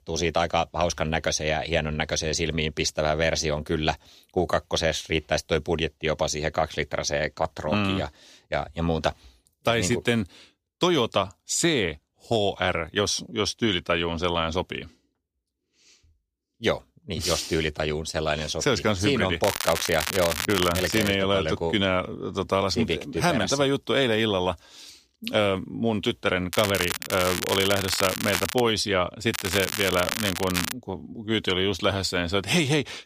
siitä aika hauskan näköisen ja hienon näköiseen silmiin versio on Kyllä Q2s riittäisi tuo budjetti jopa siihen kaksi litraiseen Quattroonkin mm. ja, ja, ja muuta. Tai niin sitten kun... Toyota c HR, jos, jos tyylitajuun sellainen sopii. Joo, niin jos tyylitajuun sellainen sopii. Se on Siinä on pokkauksia. Joo, Kyllä, siinä yhtä ei yhtä ole kynää. Kynä, tota, alas, juttu eilen illalla. Äh, mun tyttären kaveri äh, oli lähdössä meiltä pois ja sitten se vielä, niin kun, kun kyyti oli just lähdössä, niin sanoi, että hei, hei,